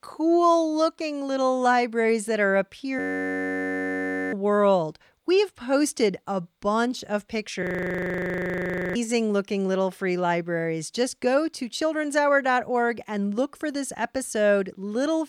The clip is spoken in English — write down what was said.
cool looking little libraries that are appearing the world. We have posted a bunch of pictures amazing looking Little Free Libraries. Just go to children'shour.org and look for this episode, Little